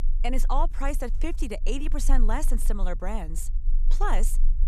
And is all priced at 50 to 80% less than similar brands. Plus,